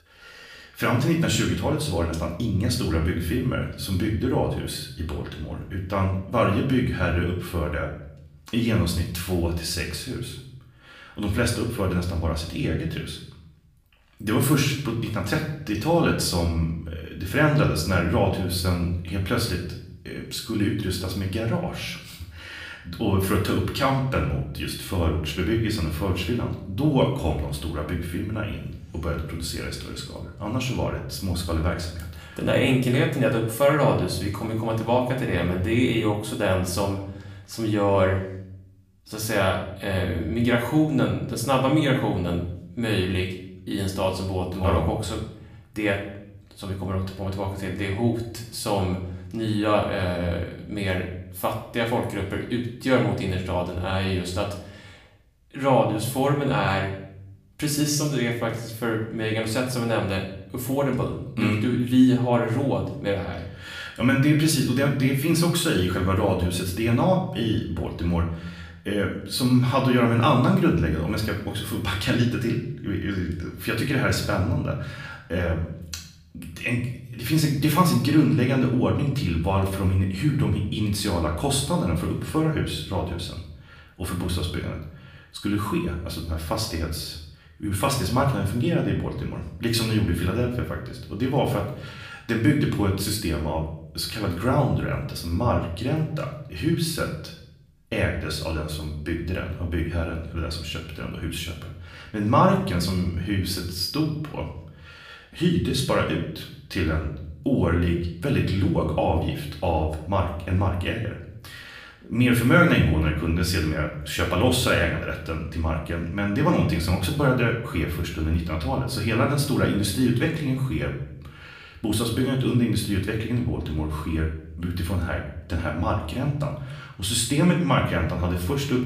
fram till 1920-talet så var det nästan inga stora byggfirmor som byggde radhus i Baltimore. Utan varje byggherre uppförde i genomsnitt två till sex hus. Och de flesta uppförde nästan bara sitt eget hus. Det var först på 1930-talet som det förändrades när radhusen helt plötsligt skulle utrustas med garage. Och för att ta upp kampen mot just förortsbebyggelsen och förortsvillan. Då kom de stora byggfirmorna in och började producera i större skala. Annars så var det ett småskalig verksamhet. Den där enkelheten i att uppföra radhus, vi kommer komma tillbaka till det, men det är också den som, som gör, så att säga, migrationen, den snabba migrationen, möjlig i en stad som Baltimore ja, och också det som vi kommer att komma tillbaka till, det hot som nya eh, mer fattiga folkgrupper utgör mot innerstaden är just att radusformen är precis som det är faktiskt för Megan och Seth som vi nämnde Affordable. Du, mm. du, vi har råd med det här. Ja men det är precis, och det, det finns också i själva radhusets DNA i Baltimore, eh, som hade att göra med en annan grundläggande, om jag ska också få backa lite till, för jag tycker det här är spännande. Eh, en, det, finns en, det fanns en grundläggande ordning till varför de, hur de initiala kostnaderna för att uppföra hus, radhusen och för bostadsbyggandet skulle ske. Alltså de här fastighets hur fastighetsmarknaden fungerade i Baltimore. Liksom den gjorde i Philadelphia faktiskt. Och det var för att den byggde på ett system av så kallad ground rent, alltså markränta. Huset ägdes av den som byggde den, av byggherren, eller den som köpte den, husköparen. Men marken som huset stod på hyrdes bara ut till en årlig, väldigt låg avgift av mark, en markägare. Mer förmögna invånare kunde sedan köpa loss äganderätten till marken men det var någonting som också började ske först under 1900-talet. Så hela den stora industriutvecklingen sker, bostadsbyggandet under industriutvecklingen i Baltimore sker utifrån den här, den här markräntan. Och systemet med markräntan hade först